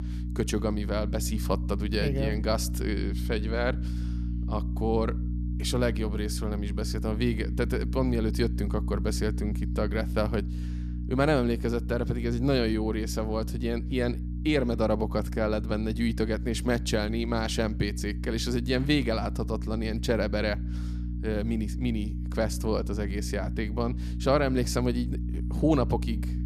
köcsög, amivel beszívhattad ugye Igen. egy ilyen gazt fegyver, akkor és a legjobb részről nem is beszéltem. A vége, tehát pont mielőtt jöttünk, akkor beszéltünk itt a Greth-tel, hogy ő már nem emlékezett erre, pedig ez egy nagyon jó része volt, hogy ilyen, ilyen érmedarabokat kellett benne gyűjtögetni és meccselni más NPC-kkel, és ez egy ilyen végeláthatatlan ilyen cserebere mini, mini quest volt az egész játékban. És arra emlékszem, hogy így hónapokig